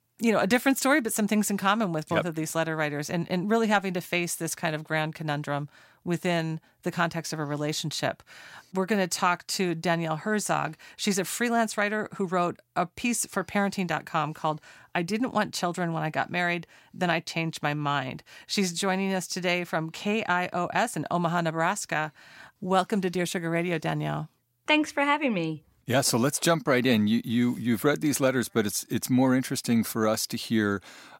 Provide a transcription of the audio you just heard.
you know, a different story, but some things in common with both yep. of these letter writers and, and really having to face this kind of grand conundrum within the context of a relationship. We're going to talk to Danielle Herzog. She's a freelance writer who wrote a piece for parenting.com called I Didn't Want Children When I Got Married, Then I Changed My Mind. She's joining us today from KIOS in Omaha, Nebraska. Welcome to Dear Sugar Radio, Danielle. Thanks for having me. Yeah, so let's jump right in. You, you, you've read these letters, but it's, it's more interesting for us to hear